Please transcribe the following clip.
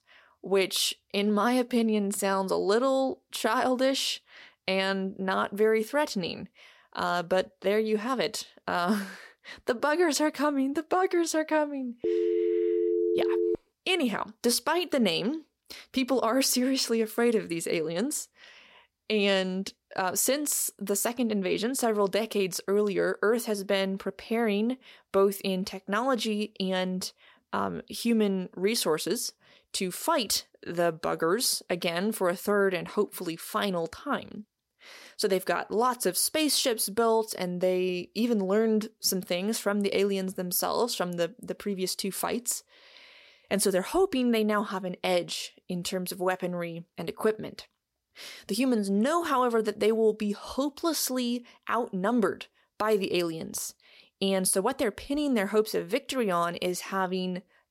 which, in my opinion, sounds a little childish and not very threatening. Uh, but there you have it. Uh, the Buggers are coming! The Buggers are coming! Yeah. Anyhow, despite the name, people are seriously afraid of these aliens. And. Uh, since the second invasion, several decades earlier, Earth has been preparing both in technology and um, human resources to fight the buggers again for a third and hopefully final time. So they've got lots of spaceships built and they even learned some things from the aliens themselves from the, the previous two fights. And so they're hoping they now have an edge in terms of weaponry and equipment. The humans know, however, that they will be hopelessly outnumbered by the aliens. And so, what they're pinning their hopes of victory on is having